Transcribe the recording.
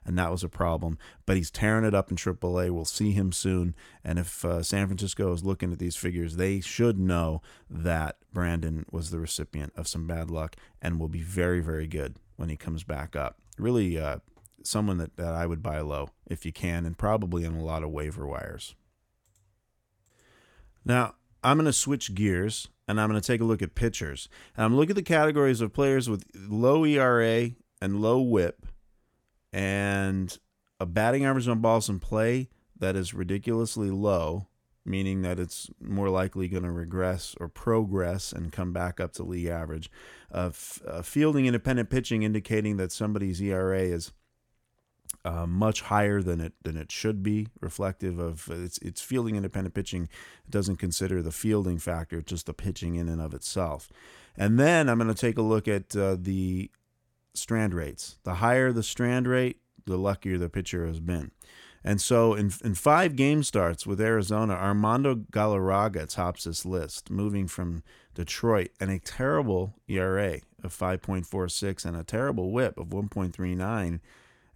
and that was a problem but he's tearing it up in triple a we'll see him soon and if uh, san francisco is looking at these figures they should know that brandon was the recipient of some bad luck and will be very very good when he comes back up really uh, someone that, that i would buy low if you can and probably on a lot of waiver wires now, I'm going to switch gears and I'm going to take a look at pitchers. And I'm going look at the categories of players with low ERA and low whip and a batting average on balls in play that is ridiculously low, meaning that it's more likely going to regress or progress and come back up to league average. Uh, f- uh, fielding independent pitching indicating that somebody's ERA is. Uh, much higher than it than it should be, reflective of uh, it's it's fielding independent pitching. It doesn't consider the fielding factor, just the pitching in and of itself. And then I'm going to take a look at uh, the strand rates. The higher the strand rate, the luckier the pitcher has been. And so, in in five game starts with Arizona, Armando Galarraga tops this list, moving from Detroit and a terrible ERA of 5.46 and a terrible WHIP of 1.39.